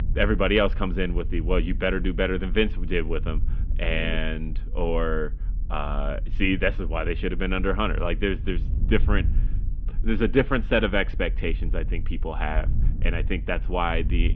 everybody else comes in with the, well, you better do better than Vince did with him and mm-hmm. or – uh, see, this is why they should have been under Hunter. Like, there's there's different, there's a different set of expectations I think people have, and I think that's why the